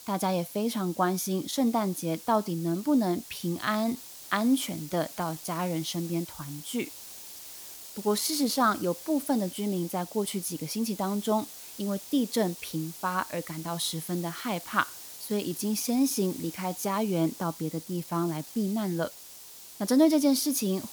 大家也非常关心圣诞节到底能不能平安安全的到家人身边团聚。不过，事实上有部分的居民在过去几个星期当中，因为地震频发而感到十分的害怕，所以已经先行离开家园，到别的地方来避难了。那针对这件事情，